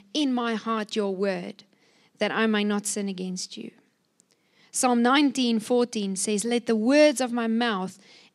in my heart your word that i may not sin against you psalm nineteen, fourteen says let the words of my mouth